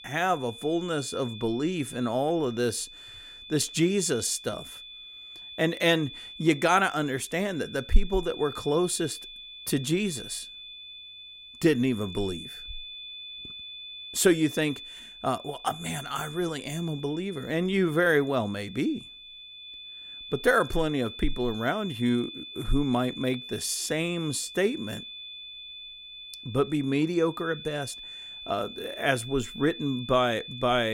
have a fullness of belief in all of this this Jesus stuff. And, and you got to understand that the people that were closest to jesus didn't even believe. so you think, uh, well, uh, man, i really am a believer, and you very well may be. but there are plenty of people around you who might make the same statement, but be mediocre at best, uh, as was written by, by